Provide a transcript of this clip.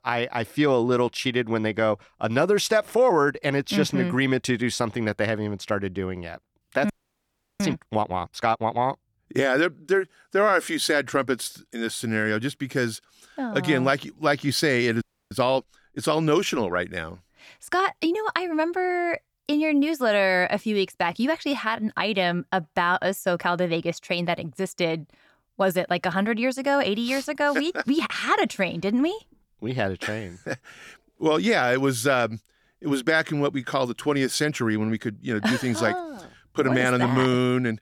I, I feel a little cheated when they go another step forward and it's just mm-hmm. an agreement to do something that they haven't even started doing yet. That mm. seemed wah wah. Scott wah wah. Yeah, there there there are a few sad trumpets in this scenario, just because, Aww. again, like you like you say, it is all it's all notional right now. Scott, you know, what? I remember in your newsletter a few weeks back, you actually had an item about a SoCal called Vegas train that existed. Was it like hundred years ago, eighty years ago? We we had a train, didn't we? We had a train. well, yeah, it was um, it was back in what we call the twentieth century when we could you know do things like. Put a what man on that? the moon and